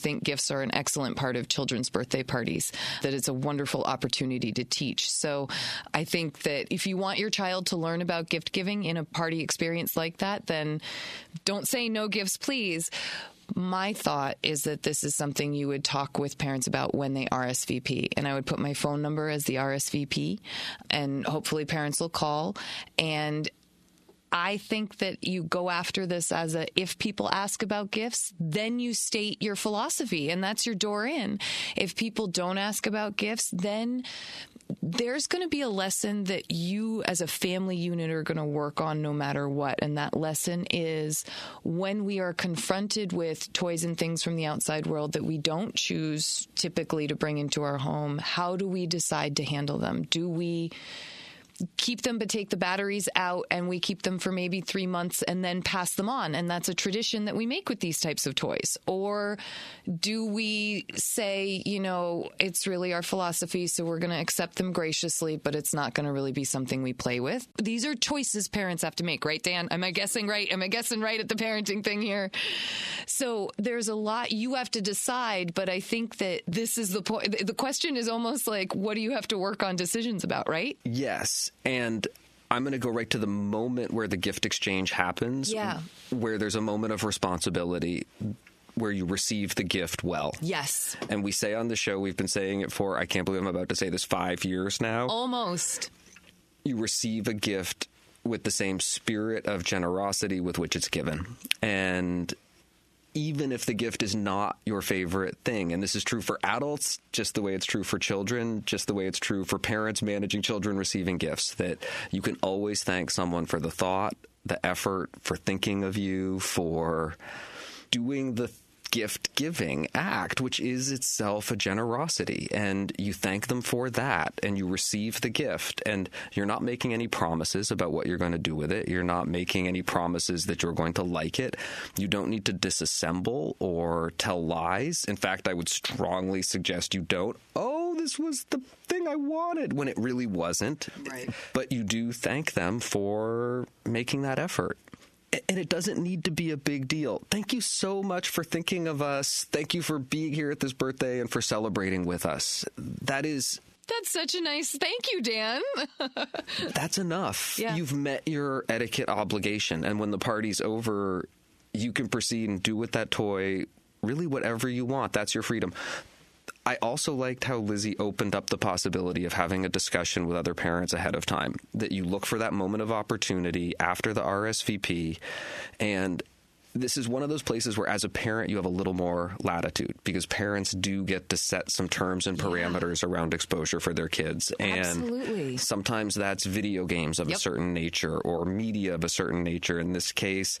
think gifts are an excellent part of children's birthday parties that it's a wonderful opportunity to teach so i think that if you want your child to learn about gift giving in a party experience like that then don't say no gifts please my thought is that this is something you would talk with parents about when they RSVP and I would put my phone number as the RSVP and hopefully parents will call and I think that you go after this as a if people ask about gifts then you state your philosophy and that's your door in if people don't ask about gifts then there's going to be a lesson that you as a family unit are going to work on no matter what and that lesson is when we are confronted with toys and things from the outside world that we don't choose typically to bring into our home, how do we decide to handle them? Do we keep them but take the batteries out and we keep them for maybe three months and then pass them on? And that's a tradition that we make with these types of toys. Or, do we say, you know, it's really our philosophy, so we're going to accept them graciously, but it's not going to really be something we play with? These are choices parents have to make, right, Dan? Am I guessing right? Am I guessing right at the parenting thing here? So there's a lot you have to decide, but I think that this is the point. The question is almost like, what do you have to work on decisions about, right? Yes. And I'm going to go right to the moment where the gift exchange happens, yeah. where there's a moment of responsibility. Where you receive the gift well. Yes. And we say on the show, we've been saying it for, I can't believe I'm about to say this, five years now. Almost. You receive a gift with the same spirit of generosity with which it's given. And even if the gift is not your favorite thing, and this is true for adults, just the way it's true for children, just the way it's true for parents managing children receiving gifts, that you can always thank someone for the thought, the effort, for thinking of you, for doing the Gift giving act, which is itself a generosity. And you thank them for that and you receive the gift. And you're not making any promises about what you're going to do with it. You're not making any promises that you're going to like it. You don't need to disassemble or tell lies. In fact, I would strongly suggest you don't. Oh, this was the thing I wanted when it really wasn't. Right. But you do thank them for making that effort. And it doesn't need to be a big deal. Thank you so much for thinking of us. Thank you for being here at this birthday and for celebrating with us. That is. That's such a nice thank you, Dan. That's enough. You've met your etiquette obligation. And when the party's over, you can proceed and do with that toy really whatever you want. That's your freedom i also liked how lizzie opened up the possibility of having a discussion with other parents ahead of time that you look for that moment of opportunity after the rsvp and this is one of those places where as a parent you have a little more latitude because parents do get to set some terms and parameters yeah. around exposure for their kids and Absolutely. sometimes that's video games of yep. a certain nature or media of a certain nature in this case